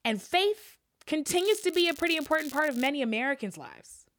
And faith continues to be a pretty important part of many Americans' lives.